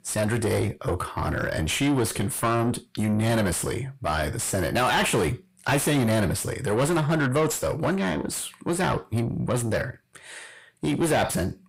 Sandra Day O'Connor and she was confirmed unanimously by the Senate. Now actually, I say unanimously. There wasn't 100 votes though. One guy was was out. He wasn't there. He was absent.